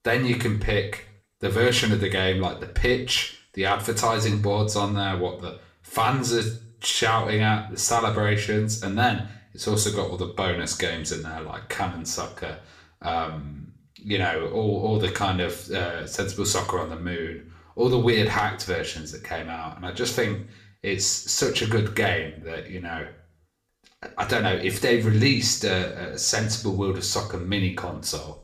then you can pick the version of the game like the pitch the advertising boards on there what the fans are shouting at the celebrations and then it's also got all the bonus games in there like cannon soccer um, you know all, all the kind of uh, sensible soccer on the moon all the weird hacked versions that came out and i just think it's such a good game that you know i don't know if they released a, a sensible world of soccer mini console